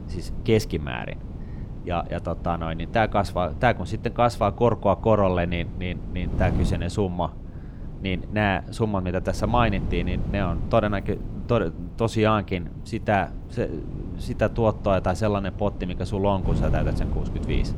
siis keskimäärin. Ja, ja tota noin, niin tää kasvaa, tää kun sitten kasvaa korkoa korolle, niin, niin, niin, niin tämä kyseinen summa, niin nämä summat, mitä tässä mainittiin, niin ne on to, tosiaankin sitä, se, sitä tuottoa tai sellainen potti, mikä sulla on, kun sä täytät sen